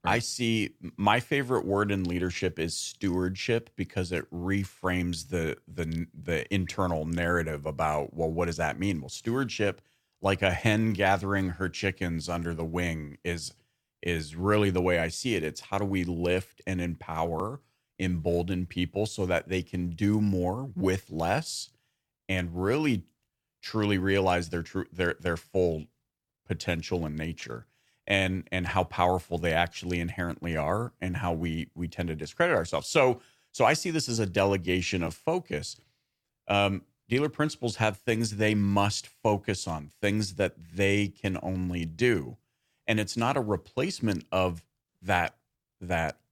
I see my favorite word in leadership is stewardship because it reframes the, the, the internal narrative about, well, what does that mean? Well, stewardship, like a hen gathering her chickens under the wing, is, is really the way I see it. It's how do we lift and empower, embolden people so that they can do more with less and really truly realize their, their, their full potential and nature. And, and how powerful they actually inherently are, and how we, we tend to discredit ourselves. So so I see this as a delegation of focus. Um, dealer principals have things they must focus on, things that they can only do, and it's not a replacement of that that